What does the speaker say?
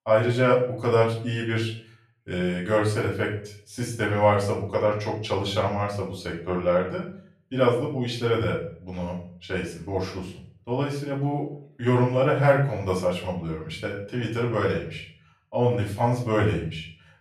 Ayrıca bu kadar iyi bir e, görsel efekt sistemi varsa bu kadar çok çalışan varsa bu sektörlerde biraz da bu işlere de bunu şeysin, borçlusun. Dolayısıyla bu Yorumları her konuda saçma buluyorum. İşte Twitter böyleymiş, OnlyFans böyleymiş.